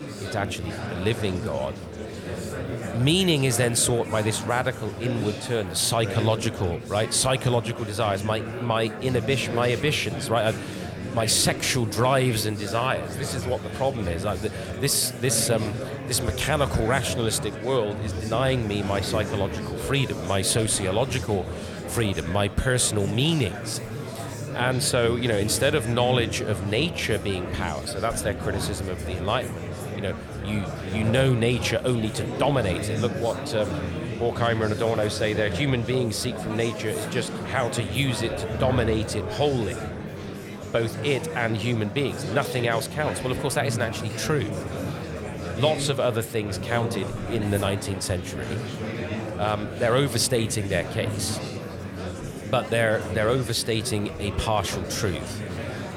it's actually the living god. Meaning is then sought by this radical inward turn, the psychological, right? right? Psychological desires, my my inhibition, my ambitions, right? Mm-hmm. I've, my sexual drives and desires this is what the problem is I, the, this, this, um, this mechanical rationalistic world is denying me my psychological freedom my sociological freedom my personal meanings and so you know instead of knowledge of nature being power so that's their criticism of the enlightenment you know you, you know nature only to dominate it look what um, horkheimer and adorno say there human beings seek from nature is just how to use it to dominate it wholly both it and human beings. Nothing else counts. Well, of course, that isn't actually true. Lots of other things counted in the 19th century. Um, they're overstating their case, but they're they're overstating a partial truth.